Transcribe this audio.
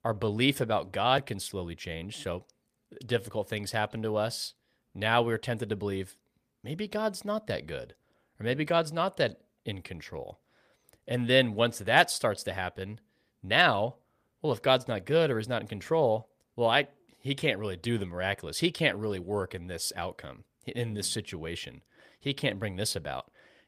Our belief about God can slowly change. So, difficult things happen to us. Now we're tempted to believe, maybe God's not that good, or maybe God's not that in control. And then once that starts to happen, now, well, if God's not good or is not in control, well, I, He can't really do the miraculous. He can't really work in this outcome, in this situation. He can't bring this about.